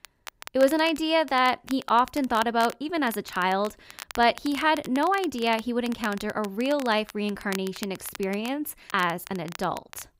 It was an idea that he often thought about even as a child. But he had no idea he would encounter a real-life reincarnation experience as an adult.